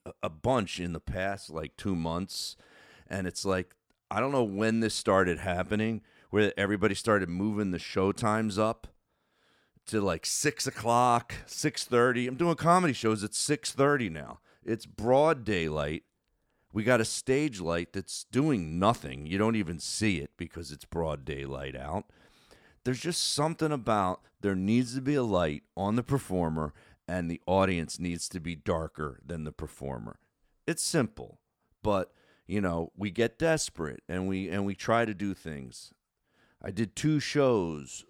a bunch in the past like two months and it's like I don't know when this started happening where everybody started moving the show times up to like six o'clock, six thirty. I'm doing comedy shows at six thirty now. It's broad daylight. We got a stage light that's doing nothing. You don't even see it because it's broad daylight out there's just something about there needs to be a light on the performer and the audience needs to be darker than the performer it's simple but you know we get desperate and we and we try to do things i did two shows